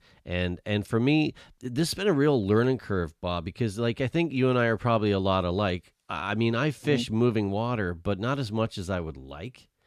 and and for me this has been a real learning curve bob because like i think you and i are probably a lot alike i mean i fish mm-hmm. moving water but not as much as i would like